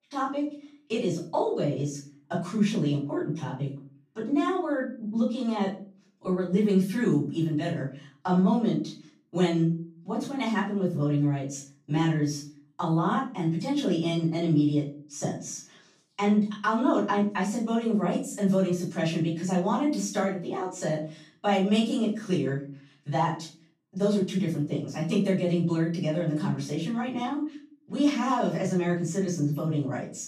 topic. It is always a crucially important topic. But now we're looking at, or we're living through even better, a moment when what's going to happen with voting rights matters a lot and potentially in an immediate sense. And I'll note I, I said voting rights and voting suppression because I wanted to start at the outset by making it clear that. Those are two different things. I think they're getting blurred together in the conversation right now. We have, as American citizens, voting rights.